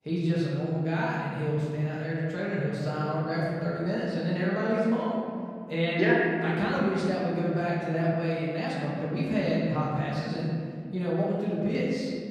He's just a normal guy, and he'll stand out there to trade, and he'll sign autographs for thirty minutes, and then everybody leaves him alone. And yeah, I kind of wish that would go back to that way in NASCAR because we've had hot passes and you know walking through the pits